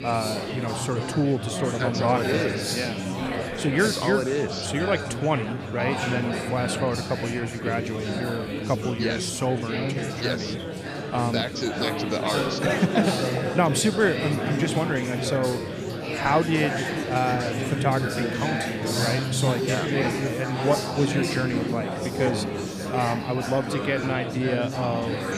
you know, sort of tool to sort of That's unlock. That's all it is, yeah. So you're, all you're it is. So you're like 20, right? And then fast forward a couple of years you graduate, you're a couple of years yes. sober into your journey. Yes. Um, back to back to the art stuff. no, I'm super I'm I'm just wondering like so how did uh photography come to you, right? So like yeah. it, it, and what was your journey like because um, I would love to get an idea of